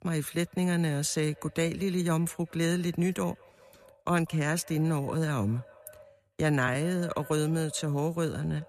mig i flætningerne og sagde, goddag lille jomfru, glædeligt nytår. Og en kæreste inden året er omme. Jeg nejede og rødmede til hårrødderne,